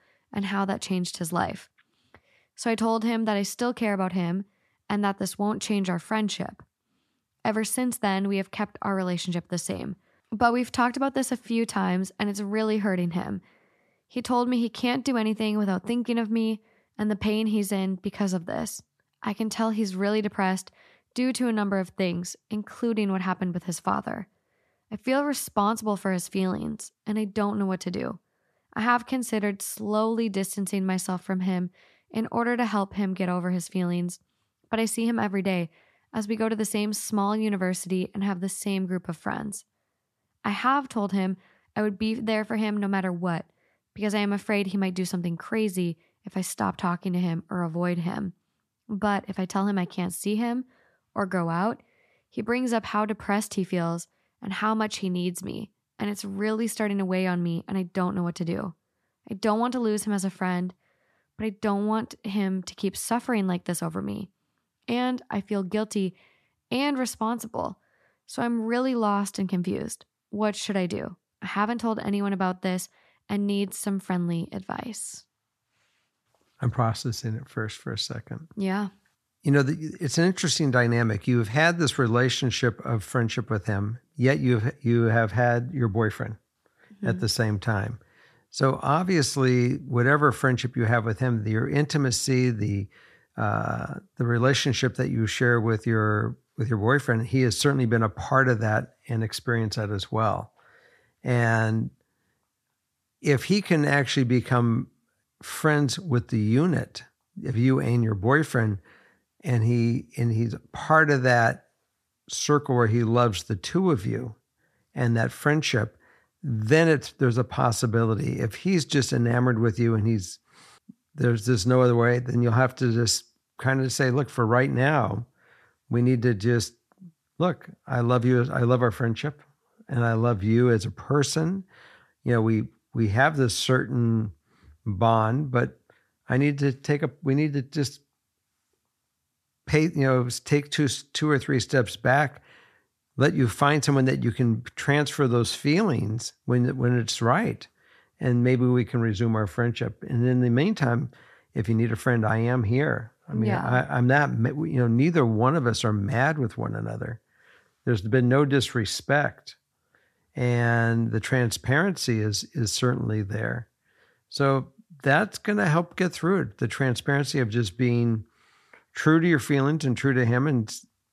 and how that changed his life. So I told him that I still care about him and that this won't change our friendship. Ever since then, we have kept our relationship the same. But we've talked about this a few times, and it's really hurting him. He told me he can't do anything without thinking of me and the pain he's in because of this. I can tell he's really depressed due to a number of things, including what happened with his father. I feel responsible for his feelings, and I don't know what to do. I have considered slowly distancing myself from him in order to help him get over his feelings, but I see him every day. As we go to the same small university and have the same group of friends. I have told him I would be there for him no matter what, because I am afraid he might do something crazy if I stop talking to him or avoid him. But if I tell him I can't see him or go out, he brings up how depressed he feels and how much he needs me. And it's really starting to weigh on me, and I don't know what to do. I don't want to lose him as a friend, but I don't want him to keep suffering like this over me. And I feel guilty, and responsible, so I'm really lost and confused. What should I do? I haven't told anyone about this, and need some friendly advice. I'm processing it first for a second. Yeah, you know it's an interesting dynamic. You have had this relationship of friendship with him, yet you you have had your boyfriend mm-hmm. at the same time. So obviously, whatever friendship you have with him, your intimacy, the uh, the relationship that you share with your with your boyfriend he has certainly been a part of that and experienced that as well and if he can actually become friends with the unit if you and your boyfriend and he and he's part of that circle where he loves the two of you and that friendship then it's there's a possibility if he's just enamored with you and he's there's just no other way. Then you'll have to just kind of say, "Look, for right now, we need to just look. I love you. I love our friendship, and I love you as a person. You know, we we have this certain bond, but I need to take a. We need to just pay. You know, take two two or three steps back, let you find someone that you can transfer those feelings when when it's right." and maybe we can resume our friendship and in the meantime if you need a friend i am here i mean yeah. I, i'm not you know neither one of us are mad with one another there's been no disrespect and the transparency is is certainly there so that's going to help get through it the transparency of just being true to your feelings and true to him and